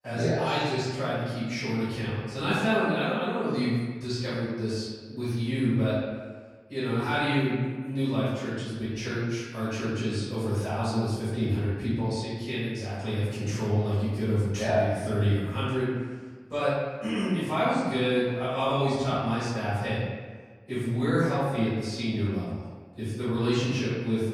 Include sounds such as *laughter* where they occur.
as yes. I just tried to keep short accounts. And I found I don't I don't know that you've discovered this with you, but you know, how do you new life church is a big church. Our church is over a 1000, it's 1500 people, so you can't exactly have control like you could over 20 yeah. or 30 or 100. But *clears throat* if I was good, I've, I've always taught my staff, hey, if we're healthy at the senior level, if the relationship with